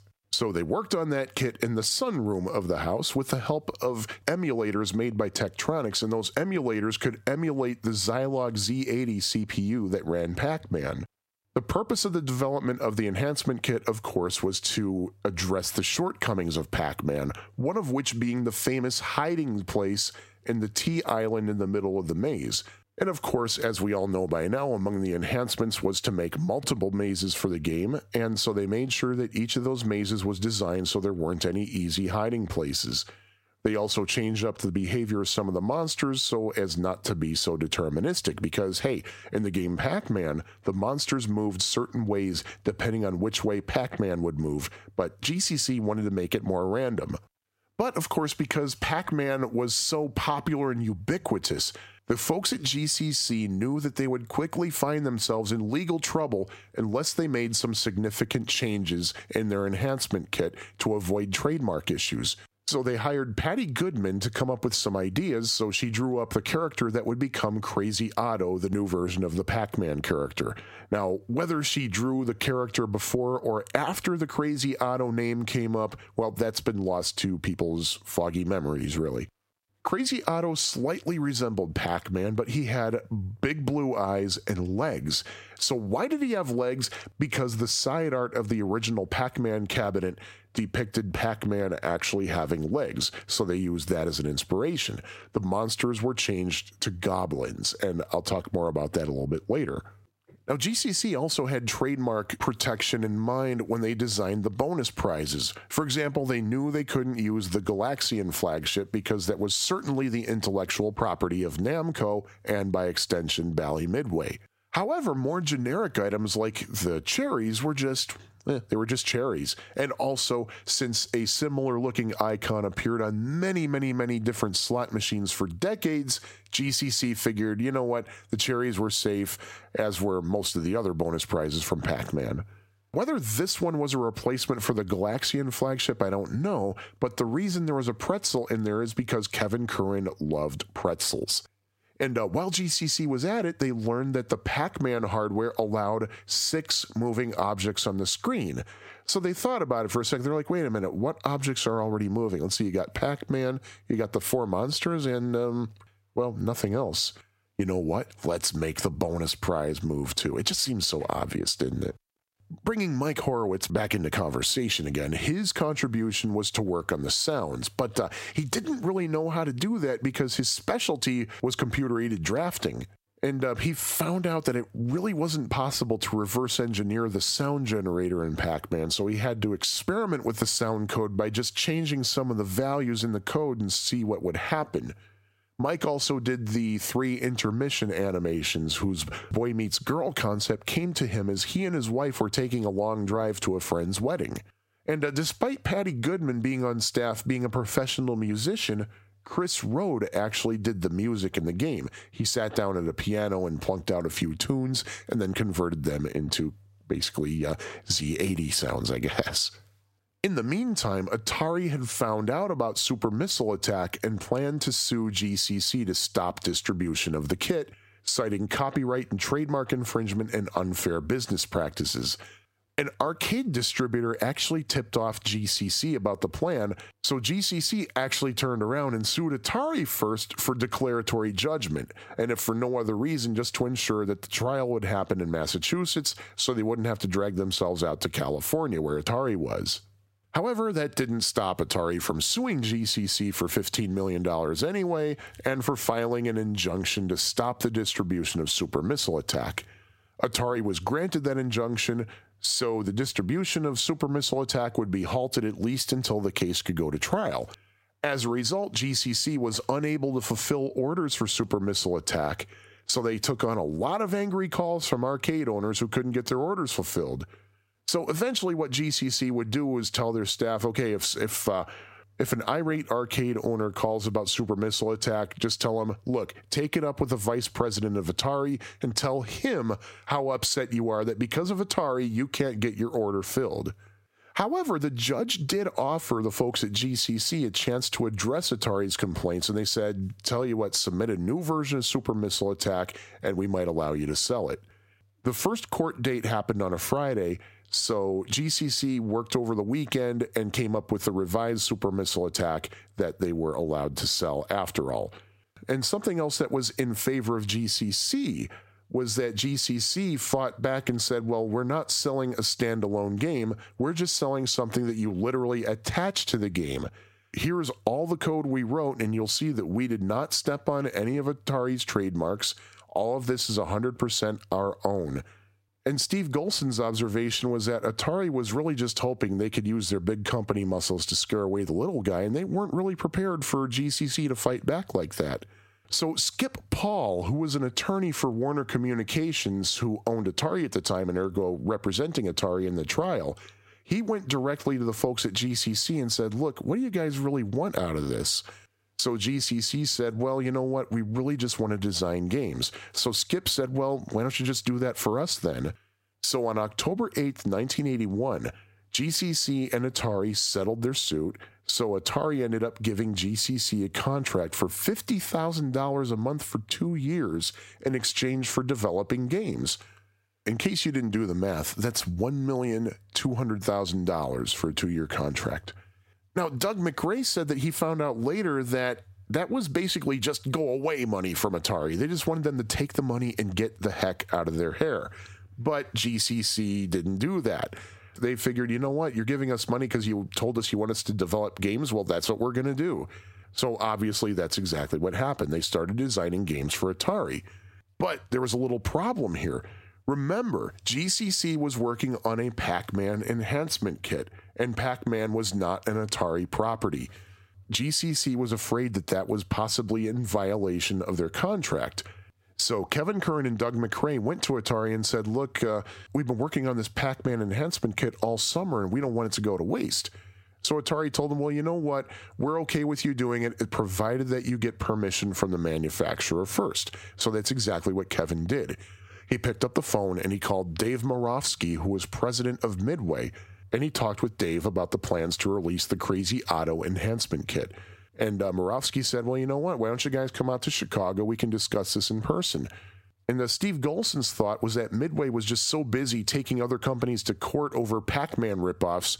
So they worked on that kit in the sunroom of the house with the help of emulators made by Tektronix, and those emulators could emulate the Zilog Z80 CPU that ran Pac-Man. The purpose of the development of the enhancement kit, of course, was to address the shortcomings of Pac Man, one of which being the famous hiding place in the T Island in the middle of the maze. And of course, as we all know by now, among the enhancements was to make multiple mazes for the game, and so they made sure that each of those mazes was designed so there weren't any easy hiding places. They also changed up the behavior of some of the monsters so as not to be so deterministic. Because, hey, in the game Pac Man, the monsters moved certain ways depending on which way Pac Man would move, but GCC wanted to make it more random. But, of course, because Pac Man was so popular and ubiquitous, the folks at GCC knew that they would quickly find themselves in legal trouble unless they made some significant changes in their enhancement kit to avoid trademark issues. So, they hired Patty Goodman to come up with some ideas. So, she drew up the character that would become Crazy Otto, the new version of the Pac Man character. Now, whether she drew the character before or after the Crazy Otto name came up, well, that's been lost to people's foggy memories, really. Crazy Otto slightly resembled Pac Man, but he had big blue eyes and legs. So, why did he have legs? Because the side art of the original Pac Man cabinet. Depicted Pac Man actually having legs, so they used that as an inspiration. The monsters were changed to goblins, and I'll talk more about that a little bit later. Now, GCC also had trademark protection in mind when they designed the bonus prizes. For example, they knew they couldn't use the Galaxian flagship because that was certainly the intellectual property of Namco and, by extension, Bally Midway. However, more generic items like the cherries were just. Eh, they were just cherries. And also, since a similar looking icon appeared on many, many, many different slot machines for decades, GCC figured, you know what, the cherries were safe, as were most of the other bonus prizes from Pac Man. Whether this one was a replacement for the Galaxian flagship, I don't know, but the reason there was a pretzel in there is because Kevin Curran loved pretzels. And uh, while GCC was at it, they learned that the Pac Man hardware allowed six moving objects on the screen. So they thought about it for a second. They're like, wait a minute, what objects are already moving? Let's see, you got Pac Man, you got the four monsters, and, um, well, nothing else. You know what? Let's make the bonus prize move too. It just seems so obvious, didn't it? Bringing Mike Horowitz back into conversation again. His contribution was to work on the sounds, but uh, he didn't really know how to do that because his specialty was computer aided drafting. And uh, he found out that it really wasn't possible to reverse engineer the sound generator in Pac Man, so he had to experiment with the sound code by just changing some of the values in the code and see what would happen. Mike also did the three intermission animations, whose boy meets girl concept came to him as he and his wife were taking a long drive to a friend's wedding. And uh, despite Patty Goodman being on staff, being a professional musician, Chris Rode actually did the music in the game. He sat down at a piano and plunked out a few tunes and then converted them into basically uh, Z80 sounds, I guess. In the meantime, Atari had found out about Super Missile Attack and planned to sue GCC to stop distribution of the kit, citing copyright and trademark infringement and unfair business practices. An arcade distributor actually tipped off GCC about the plan, so GCC actually turned around and sued Atari first for declaratory judgment, and if for no other reason, just to ensure that the trial would happen in Massachusetts so they wouldn't have to drag themselves out to California where Atari was. However, that didn't stop Atari from suing GCC for $15 million anyway, and for filing an injunction to stop the distribution of Super Missile Attack. Atari was granted that injunction, so the distribution of Super Missile Attack would be halted at least until the case could go to trial. As a result, GCC was unable to fulfill orders for Super Missile Attack, so they took on a lot of angry calls from arcade owners who couldn't get their orders fulfilled. So eventually, what GCC would do was tell their staff, "Okay, if if uh, if an irate arcade owner calls about Super Missile Attack, just tell them, look, take it up with the vice president of Atari and tell him how upset you are that because of Atari you can't get your order filled." However, the judge did offer the folks at GCC a chance to address Atari's complaints, and they said, "Tell you what, submit a new version of Super Missile Attack, and we might allow you to sell it." The first court date happened on a Friday. So, GCC worked over the weekend and came up with the revised Super Missile Attack that they were allowed to sell after all. And something else that was in favor of GCC was that GCC fought back and said, Well, we're not selling a standalone game. We're just selling something that you literally attach to the game. Here is all the code we wrote, and you'll see that we did not step on any of Atari's trademarks. All of this is 100% our own. And Steve Golson's observation was that Atari was really just hoping they could use their big company muscles to scare away the little guy, and they weren't really prepared for GCC to fight back like that. So, Skip Paul, who was an attorney for Warner Communications who owned Atari at the time and ergo representing Atari in the trial, he went directly to the folks at GCC and said, Look, what do you guys really want out of this? So, GCC said, Well, you know what? We really just want to design games. So, Skip said, Well, why don't you just do that for us then? So, on October 8th, 1981, GCC and Atari settled their suit. So, Atari ended up giving GCC a contract for $50,000 a month for two years in exchange for developing games. In case you didn't do the math, that's $1,200,000 for a two year contract. Now, Doug McRae said that he found out later that that was basically just go away money from Atari. They just wanted them to take the money and get the heck out of their hair. But GCC didn't do that. They figured, you know what, you're giving us money because you told us you want us to develop games. Well, that's what we're going to do. So, obviously, that's exactly what happened. They started designing games for Atari. But there was a little problem here. Remember, GCC was working on a Pac Man enhancement kit and Pac-Man was not an Atari property. GCC was afraid that that was possibly in violation of their contract. So Kevin Kern and Doug McCray went to Atari and said, look, uh, we've been working on this Pac-Man enhancement kit all summer and we don't want it to go to waste. So Atari told them, well, you know what? We're okay with you doing it, provided that you get permission from the manufacturer first. So that's exactly what Kevin did. He picked up the phone and he called Dave Morawski, who was president of Midway, and he talked with Dave about the plans to release the crazy auto enhancement kit. And uh, Morovsky said, Well, you know what? Why don't you guys come out to Chicago? We can discuss this in person. And uh, Steve Golson's thought was that Midway was just so busy taking other companies to court over Pac Man ripoffs